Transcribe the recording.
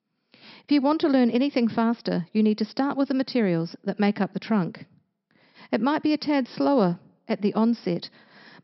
if you want to learn anything faster you need to start with the materials that make up the trunk it might be a tad slower at the onset